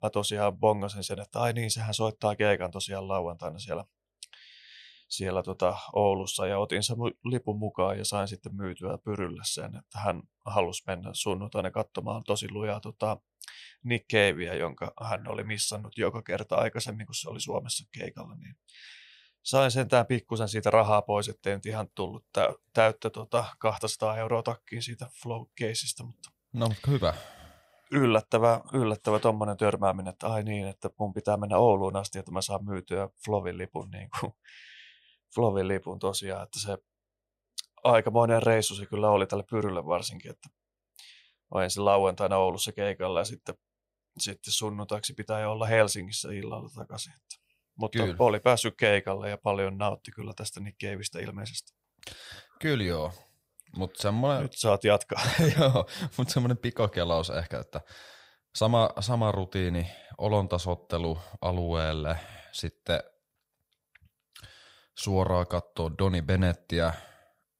mä tosiaan bongasin sen, että ai niin, sehän soittaa keikan tosiaan lauantaina siellä, siellä tota Oulussa. Ja otin sen lipun mukaan ja sain sitten myytyä pyrylle sen, että hän halusi mennä sunnuntaina katsomaan tosi lujaa tota, Nick jonka hän oli missannut joka kerta aikaisemmin, kun se oli Suomessa keikalla, niin sain sentään pikkusen siitä rahaa pois, ettei ihan tullut täyttä tuota 200 euroa takkiin siitä flow keisistä Mutta no, hyvä. Yllättävä, yllättävä tuommoinen törmääminen, että ai niin, että mun pitää mennä Ouluun asti, että mä saan myytyä flovilipun niin lipun, tosiaan, että se aikamoinen reissu se kyllä oli tälle pyrylle varsinkin, että olen sen lauantaina Oulussa keikalla ja sitten, sitten sunnuntaiksi pitää olla Helsingissä illalla takaisin. Että mutta kyllä. oli päässyt keikalle ja paljon nautti kyllä tästä Nikkeivistä Keivistä ilmeisesti. Kyllä joo, Mut semmoinen... Nyt saat jatkaa. joo, mutta semmoinen pikakelaus ehkä, että sama, sama rutiini, olon tasottelu alueelle, sitten suoraan katto Doni Benettiä,